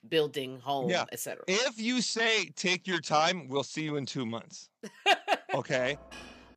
building, home, yeah. et cetera. If you say take your time, we'll see you in two months. Okay.